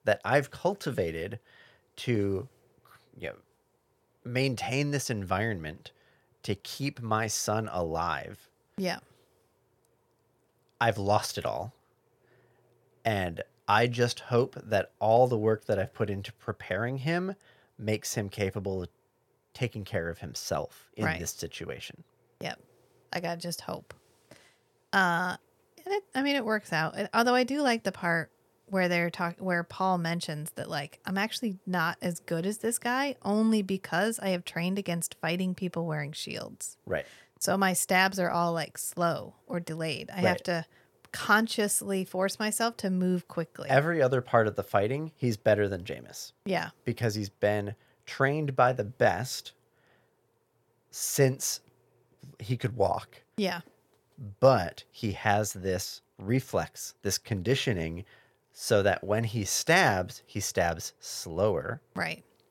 that I've cultivated to you know maintain this environment to keep my son alive. Yeah. I've lost it all. And I just hope that all the work that I've put into preparing him makes him capable of taking care of himself in right. this situation yep i got just hope uh and it, i mean it works out it, although i do like the part where they're talk where paul mentions that like i'm actually not as good as this guy only because i have trained against fighting people wearing shields right so my stabs are all like slow or delayed i right. have to consciously force myself to move quickly every other part of the fighting he's better than james yeah because he's been Trained by the best since he could walk, yeah. But he has this reflex, this conditioning, so that when he stabs, he stabs slower, right?